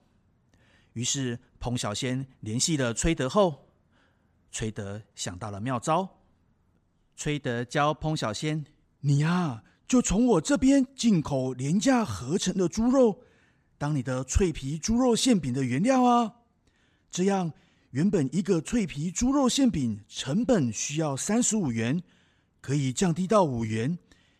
。于是，彭小仙联系了崔德后，崔德想到了妙招。崔德教彭小仙：“你呀、啊。”就从我这边进口廉价合成的猪肉，当你的脆皮猪肉馅饼的原料啊。这样，原本一个脆皮猪肉馅饼成本需要三十五元，可以降低到五元